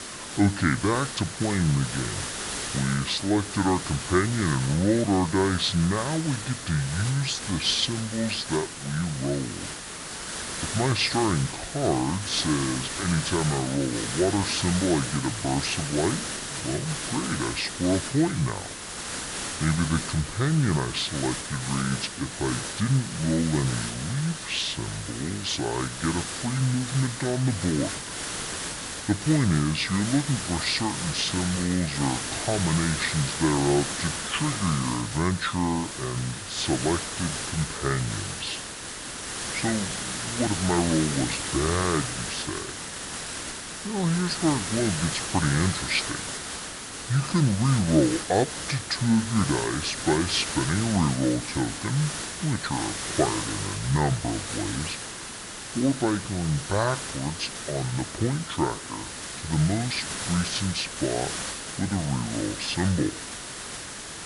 Okay, back to playing the game. We selected our companion and rolled our dice, now we get to use the symbols that we rolled. If my starting card says, Anytime I roll a water symbol, I get a burst of light, well, great, I score a point now. Maybe the companion I selected reads, If I didn't roll any leaf symbols, I get a free movement on the board. The point is, you're looking for certain symbols or combinations thereof to trigger your adventure and selected companions. So what if my roll was bad, you say? Well, here's where glow gets pretty interesting. You can re-roll up to two of your dice by spending a re-roll token, which are acquired in a number of ways, or by going backwards on the point tracker to the most recent spot with a reroll symbol.